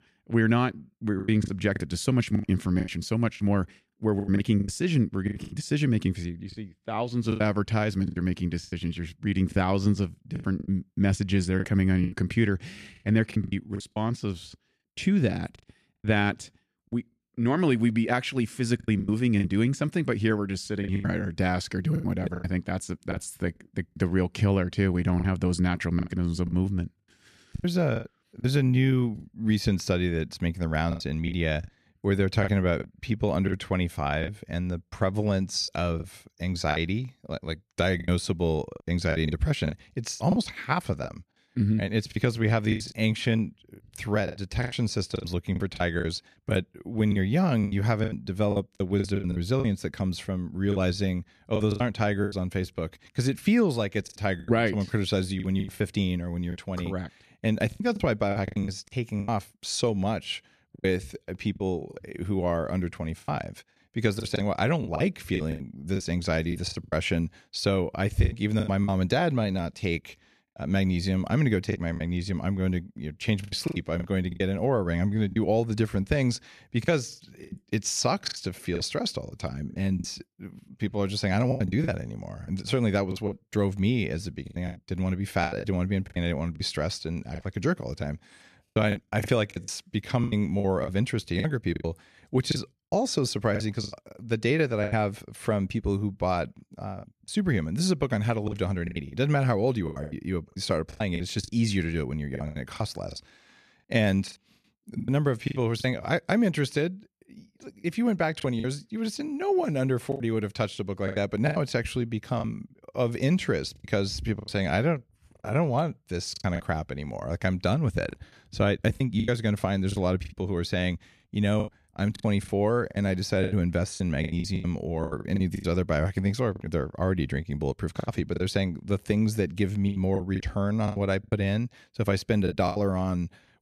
We are not we're being subjected to so much more information, so much more. Where we're making decision, we're making decision making. You see thousands of advertisements. You're making decisions. You're reading thousands of different messages that are coming on your computer, and there can be responses to that. That we normally we'd be actually physically moving and doing something, but here we're just sitting here at our desk or doing whatever. And I think that's the that's the, the, the real killer too. We don't have those natural mechanisms of movement. There's a there's a new recent study that's making the rounds in media where they're talking about people under 25 and the prevalence of anxiety like, like diagnosable anxiety and depression it's almost half of them mm-hmm. and it's because we have these ancient threat detection systems looking for tigers but when you're young you haven't developed the wisdom and the resilience that comes from realizing oh those aren't tigers on facebook because it feels like it's a tiger Right. someone criticizes you when you're 15 or when you're 20 Correct. and i think that's why biohacking is taking off so much with people who are under 25, because they're saying, Well, I don't like feeling this anxiety, this depression. So I think, even though my mom and dad might not take magnesium, I'm gonna go take my magnesium. I'm going to you know, change my sleep. I'm going to get an aura ring. I'm gonna do all the different things because it, it sucks to feel stressed all the time. And people are just saying, I don't wanna do that anymore. And certainly that was what drove me as a beginning. I didn't wanna be fat. I didn't wanna be in pain. I didn't wanna be stressed and act like a jerk all the time. So, I, I feel like it's becoming more of interest to younger people, which is also surprising because the data that I have from people who bought uh, Superhuman, this is a book on how to live to 180. It doesn't matter how old you are, you, you start applying it. It's just easier to do it when you're young and it costs less. And the number of people who are saying, I, I'm interested. If you went back 20 years, you would have said no one under 40 would have touched a book like that. But now it's actually become of interest because people are saying, I don't. I don't want this kind of crap anymore. Like, I'm done with it. So, I, I think you guys are going to find there's a lot of people who are saying, you know, I'm 24 and I decided to invest in magnesium or any of these other biohacking things. So or they're already drinking bulletproof coffee, but they're saying the things that give me more return on what I put in. So, if I spend a dollar on